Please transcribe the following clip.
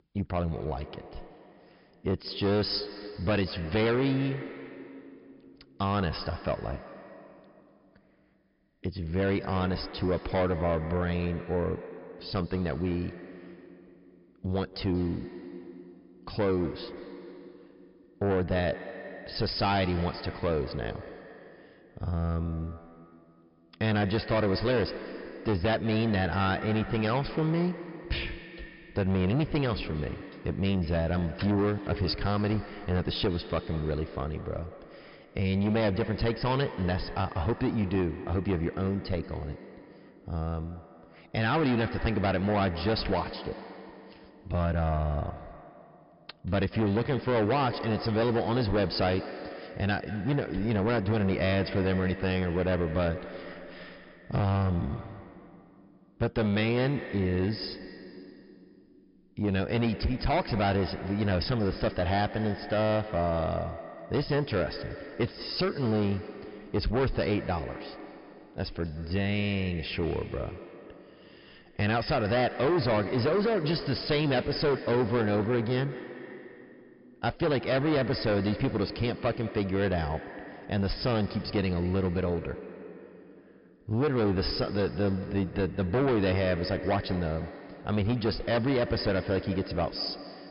you probably won't like it. It's just, but it's very honest, I felt like. It's very honest to a part of our brain or something that we want to close. Or that society wants to close now. Um, and I just thought it was hilarious. Does that mean that I, anything else from me? Doesn't mean anything else from me. It means that I'm a viewer of his comedy and that the shit was fucking really funny, bro. And you may have different takes on it, and that's I hope that you do. I hope you have your own take on it. Um, and I would even have to think about it more. I just watched it. But. Uh, but if you're looking for a watch and it's available on his website, and I we know you know we're not doing any ads for them or anything or whatever, but um, but the man is, you know, and he he talks about his you know some of the stuff that happened and stuff. Uh, it's interesting. It's certainly it's worth the eight dollars. That's for dang sure, bro. And outside of that, Ozark is Ozark just the same episode over and over again. I feel like every episode these people just can't fucking figure it out, and the son keeps getting a little bit older. Literally, the, son, the the the the the boy they have is like watching the. I mean, he just every episode I feel like he gets about